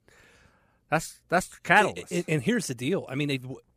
that's the catalyst. And, and here's the deal. I mean,